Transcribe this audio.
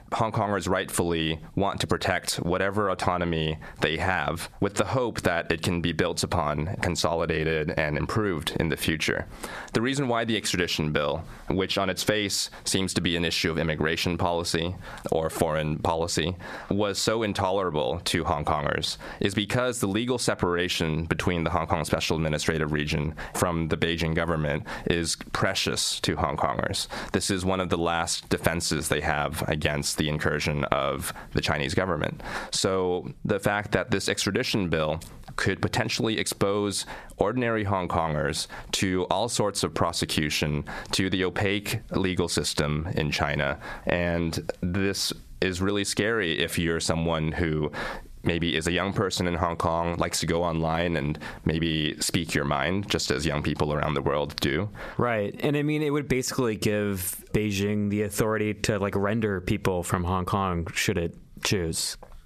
Hong Kongers rightfully want to protect whatever autonomy they have with the hope that it can be built upon, consolidated, and improved in the future. The reason why the extradition bill, which on its face seems to be an issue of immigration policy or foreign policy, was so intolerable to Hong Kongers is because the legal separation between the Hong Kong Special Administrative Region from the Beijing government is precious to Hong Kongers. This is one of the last defenses they have against the incursion of the Chinese government. So the fact that this extradition bill could potentially expose ordinary Hong Kongers to all sorts of prosecution to the opaque legal system in China and this is really scary if you're someone who maybe is a young person in hong kong likes to go online and maybe speak your mind just as young people around the world do right and i mean it would basically give beijing the authority to like render people from hong kong should it choose